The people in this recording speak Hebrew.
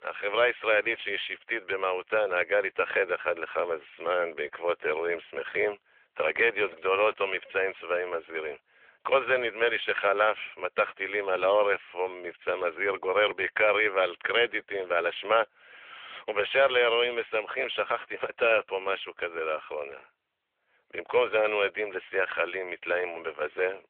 החברה הישראלית, שהיא שבטית במהותה, נהגה להתאחד אחת לכמה זמן בעקבות אירועים שמחים, טרגדיות גדולות או מבצעים צבאיים מזהירים. כל זה נדמה לי שחלף, מתח טילים על העורף, או מבצע מזהיר גורר בעיקר ריב על קרדיטים ועל אשמה, ובשאר לאירועים משמחים שכחתי מתי היה פה משהו כזה לאחרונה. במקום זה אנו עדים לשיח אלים, מתלאים ומבזה,